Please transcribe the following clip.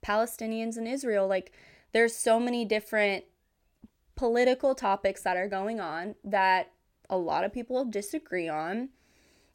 Palestinians and Israel. Like there's so many different political topics that are going on that a lot of people disagree on.